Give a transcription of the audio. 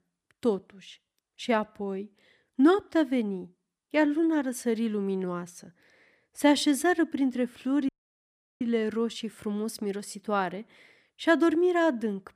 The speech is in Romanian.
totuși. Și apoi, noaptea veni, iar luna răsări luminoasă. Se așezară printre florile roșii frumos mirositoare și a dormirea adânc